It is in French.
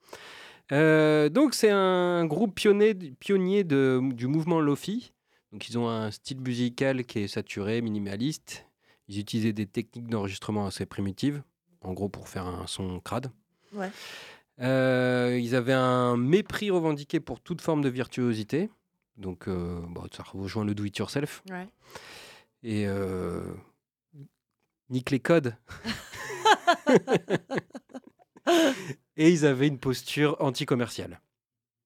euh, donc, c'est un groupe pionnier, pionnier de, du mouvement Lofi. Donc, ils ont un style musical qui est saturé, minimaliste. Ils utilisaient des techniques d'enregistrement assez primitives, en gros, pour faire un son crade. Ouais. Euh, ils avaient un mépris revendiqué pour toute forme de virtuosité. Donc, euh, bon, ça rejoint le do-it-yourself. Ouais. Et euh, nique les codes Et ils avaient une posture anticommerciale.